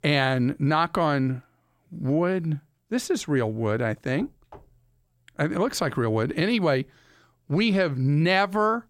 and knock on wood. This is real wood, I think. And it looks like real wood. Anyway, we have never